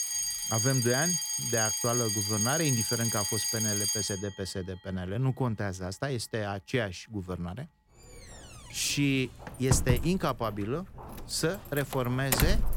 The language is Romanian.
avem doi ani de actuală guvernare, indiferent că a fost PNL, PSD, PSD, PNL, nu contează asta, este aceeași guvernare și este incapabilă. Să reformeze